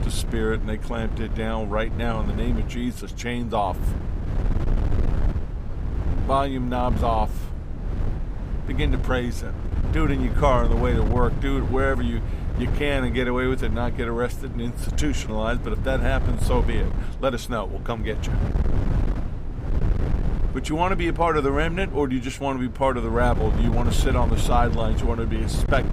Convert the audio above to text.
the spirit and they clamped it down right now in the name of Jesus. Chains off. Volume knobs off. Begin to praise Him. Do it in your car on the way to work. Do it wherever you, you can and get away with it, not get arrested and institutionalized. But if that happens, so be it. Let us know. We'll come get you but you want to be a part of the remnant or do you just want to be part of the rabble do you want to sit on the sidelines do you want to be a